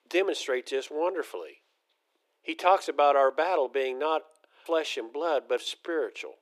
demonstrates this wonderfully. He talks about our battle being not flesh and blood, but spiritual.